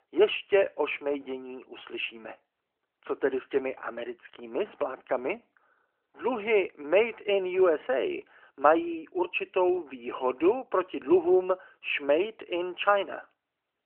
Ještě o šmejdění uslyšíme. Co tedy s těmi americkými splátkami? Dluhy made in USA mají určitou výhodu proti dluhům made in China.